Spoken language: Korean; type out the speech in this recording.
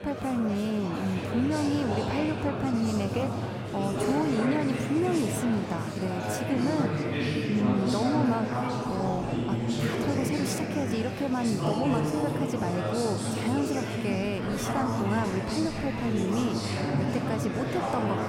8688님, 음, 분명히 우리 8688님에게 어, 좋은 인연이 분명히 있습니다. 네, 지금은, 음, 너무 막, 어, 막다 털고 새로 시작해야지. 이렇게만 너무 막 생각하지 말고 자연스럽게 이 시간동안 우리 8688님이 여태까지 못했던